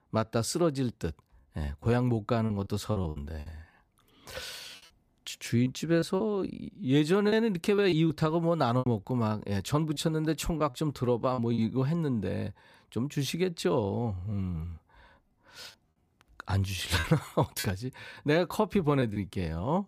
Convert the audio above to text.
맞다 쓰러질 듯, 예, 고향 못 가는 것도 서러운데. 주, 인집에서 예전에는 이렇게 왜 이웃하고 뭐 나눠 먹고 막, 예, 전 붙였는데 총각 좀 들어봐 뭐 이거 했는데 좀 주시겠죠. 음, 안 주시려나? 어떡하지? 내가 커피 보내드릴게요.